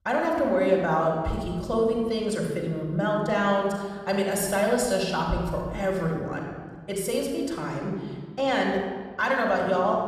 I don't have to worry about picky clothing things or fitting room meltdowns. I mean, a stylist does shopping for everyone, it saves me time and I don't know about y'all,